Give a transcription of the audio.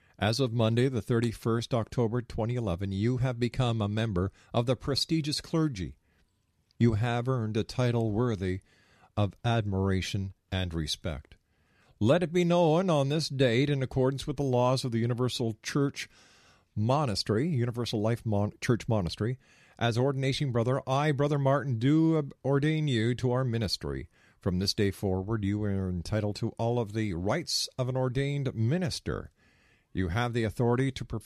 as of monday the 31st october 2011 you have become a member of the prestigious clergy you have earned a title worthy of admiration and respect let it be known on this date in accordance with the laws of the universal church monastery universal life Mon- church monastery as ordination brother, I, Brother Martin, do ordain you to our ministry. From this day forward, you are entitled to all of the rights of an ordained minister. You have the authority to